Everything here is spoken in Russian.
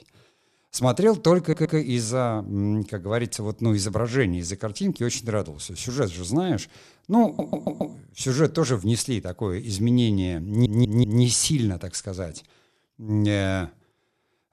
Смотрел только из-за, как говорится, вот, ну, изображений, из-за картинки. Очень радовался. Сюжет же знаешь. Ну, сюжет тоже внесли такое изменение, не сильно, так сказать, э, э,